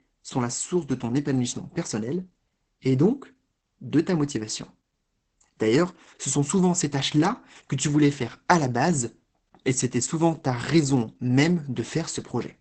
sont la source de ton épanouissement personnel et donc de ta motivation. D'ailleurs, ce sont souvent ces tâches-là que tu voulais faire à la base et c'était souvent ta raison même de faire ce projet.